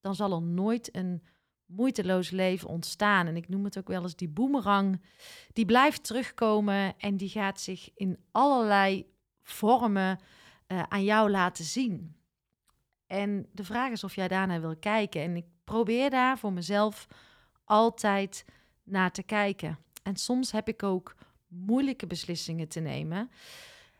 dan zal er nooit een Moeiteloos leven ontstaan. En ik noem het ook wel eens die boemerang. Die blijft terugkomen en die gaat zich in allerlei vormen uh, aan jou laten zien. En de vraag is of jij daarnaar wil kijken. En ik probeer daar voor mezelf altijd naar te kijken. En soms heb ik ook moeilijke beslissingen te nemen.